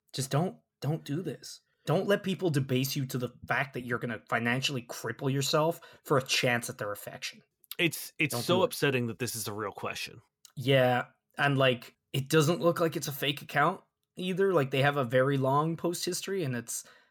Just don't don't do this. Don't let people debase you to the fact that you're gonna financially cripple yourself for a chance at their affection. It's it's don't so it. upsetting that this is a real question. Yeah, and like it doesn't look like it's a fake account either. Like they have a very long post history, and it's